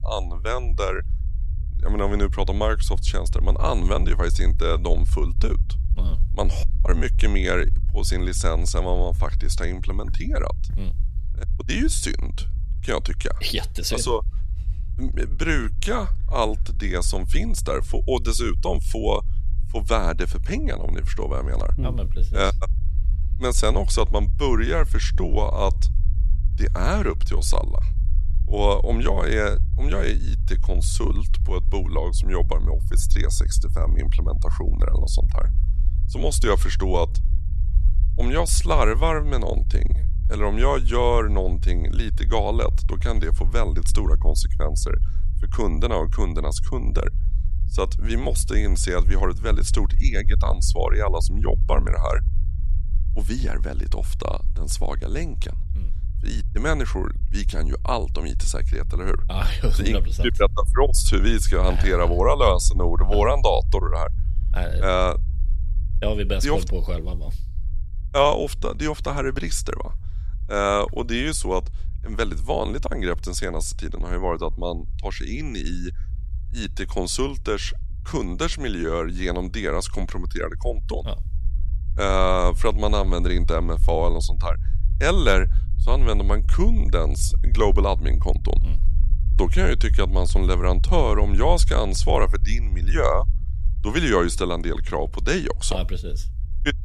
använder, jag menar om vi nu pratar om Microsoft tjänster, man använder ju faktiskt inte dem fullt ut. Mm. Man har mycket mer på sin licens än vad man faktiskt har implementerat. Mm. Och det är ju synd, kan jag tycka. Jättesynd. Alltså, m- bruka allt det som finns där, få, och dessutom få, få värde för pengarna om ni förstår vad jag menar. Mm. Ja men precis. Äh, men sen också att man börjar förstå att det är upp till oss alla. Och om jag, är, om jag är IT-konsult på ett bolag som jobbar med Office 365 implementationer eller något sånt här. Så måste jag förstå att om jag slarvar med någonting. eller om jag gör någonting lite galet. Då kan det få väldigt stora konsekvenser för kunderna och kundernas kunder. Så att vi måste inse att vi har ett väldigt stort eget ansvar i alla som jobbar med det här och vi är väldigt ofta den svaga länken. Mm. För IT-människor, vi kan ju allt om IT-säkerhet, eller hur? Ja, pratar för oss hur vi ska hantera Nej. våra lösenord och vår Nej. dator och det här. Uh, ja, vi bäst ofta, på själva, va? Ja, ofta, det är ofta här det brister, va? Uh, och det är ju så att en väldigt vanligt angrepp den senaste tiden har ju varit att man tar sig in i IT-konsulters kunders miljöer genom deras kompromitterade konton. Ja. För att man använder inte MFA eller något sånt här. Eller så använder man kundens Global Admin-konton. Mm. Då kan jag ju tycka att man som leverantör, om jag ska ansvara för din miljö, då vill jag ju ställa en del krav på dig också. Ja, precis. Du